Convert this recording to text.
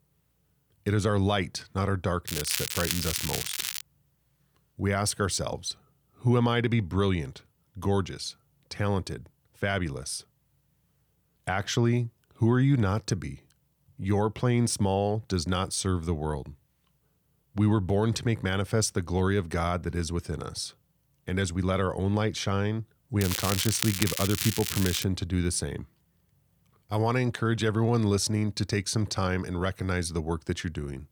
It is our light, not our darkness that frightens us most. We ask ourselves, who am I to be brilliant, gorgeous, talented, fabulous? Actually, who are you not to be? Your playing small does not serve the world. We were born to make manifest the glory of God that is within us. And as we let our own light shine, we unconsciously give other people permission to do the same. I want to encourage everyone listening to take some time and recognize the work that you're doing.